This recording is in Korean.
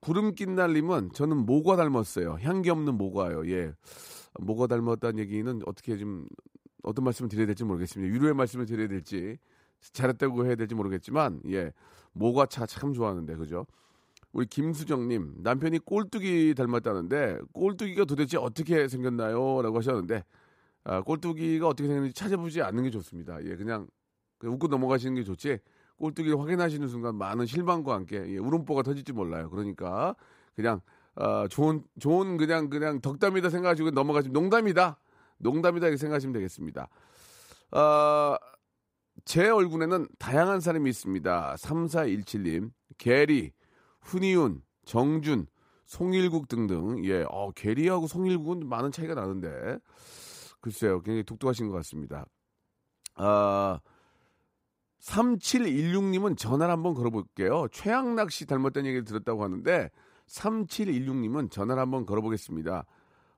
구름 낀 날님은 저는 모과 닮았어요 향기 없는 모과요예 모과 닮았다는 얘기는 어떻게 좀 어떤 말씀을 드려야 될지 모르겠습니다 유료의 말씀을 드려야 될지 잘했다고 해야 될지 모르겠지만 예 모과차 참 좋아하는데 그죠 우리 김수정님 남편이 꼴뚜기 닮았다는데 꼴뚜기가 도대체 어떻게 생겼나요라고 하셨는데 아~ 꼴뚜기가 어떻게 생겼는지 찾아보지 않는 게 좋습니다 예 그냥 웃고 넘어가시는 게 좋지. 꼴뚜기를 확인하시는 순간 많은 실망과 함께 예, 울음보가 터질지 몰라요. 그러니까 그냥 좋은 어, 좋은 그냥 그냥 덕담이다 생각하시고 넘어가시면 농담이다 농담이다 이렇게 생각하시면 되겠습니다. 어, 제 얼굴에는 다양한 사람이 있습니다. 삼사일칠님, 개리, 훈이훈, 정준, 송일국 등등. 예, 어 개리하고 송일국은 많은 차이가 나는데 글쎄요 굉장히 독특하신 것 같습니다. 아. 어, 3 7 1 6 님은 전화 한번 걸어볼게요. 최0낚시닮았0 0 0 0 0 0 0 0 0 0 0 0 0 0 0 0 0 0 0 0 0 0 0 0 0